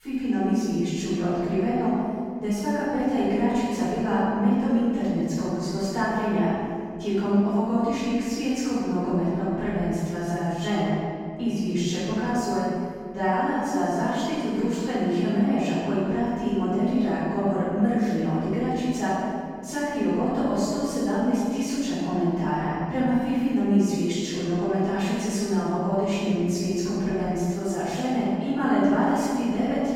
Fifinom izvješću je otkriveno da je svaka peta igračica bila metom internetskog zlostavljanja tijekom ovogodišnjeg svjetskog nogometnog prvenstva za žene. Izvješće pokazuje da je alat za zaštitu društvenih mreža koji prati i moderira govor mržnje od igračica, sakrio gotovo 117 komentara. Prema Fifinom izvješću, nogometašice su na ovogodišnjem svjetskom prvenstvu za žene imale